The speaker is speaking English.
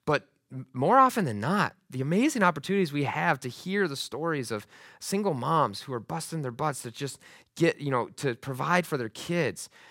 But more often than not, the amazing opportunities we have to hear the stories of single moms who are busting their butts to just get, you know, to provide for their kids,